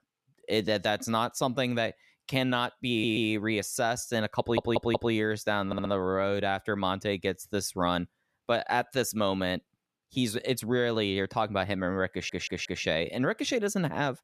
It, that that's not something that cannot be reassessed in a couple of years down the road after Monte gets this run. But at this moment, he's it's really you're talking about him and Ricochet. And Ricochet doesn't have